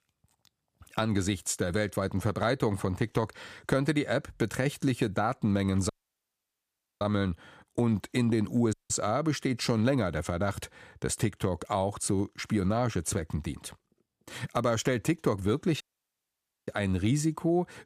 Angesichts der weltweiten Verbreitung von TikTok könnte die App beträchtliche Datenmengen sammeln und in den USA besteht schon länger der Verdacht, dass TikTok auch zu Spionagezwecken dient. Aber stellt TikTok wirklich ein Risiko